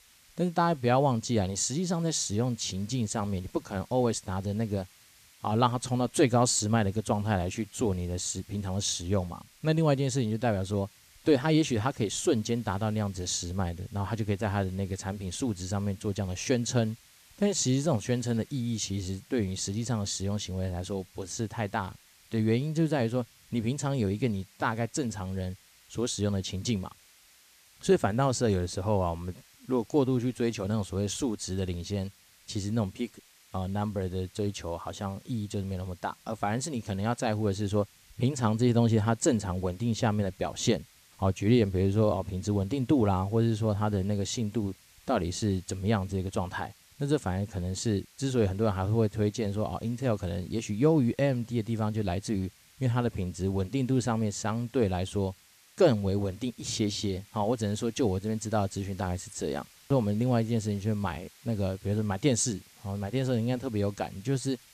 。但是大家不要忘记啊，你实际上在使用情境上面，你不可能 always 拿着那个。啊，让它冲到最高时脉的一个状态来去做你的食平常的使用嘛。那另外一件事情就代表说，对他也许他可以瞬间达到那样子的时脉的，然后他就可以在他的那个产品数值上面做这样的宣称。但是其实这种宣称的意义，其实对于实际上的使用行为来说不是太大。的原因就在于说，你平常有一个你大概正常人所使用的情境嘛，所以反倒是有的时候啊，我们如果过度去追求那种所谓数值的领先，其实那种 peak。啊，number 的追求好像意义就是没那么大，呃，反而是你可能要在乎的是说，平常这些东西它正常稳定下面的表现。好、哦，举例，比如说哦，品质稳定度啦，或者是说它的那个信度到底是怎么样这个状态，那这反而可能是之所以很多人还是会推荐说，哦，Intel 可能也许优于 AMD 的地方就来自于，因为它的品质稳定度上面相对来说更为稳定一些些。好、哦，我只能说就我这边知道的资讯大概是这样。以我们另外一件事情，去买那个，比如说买电视，好买电视，应该特别有感，就是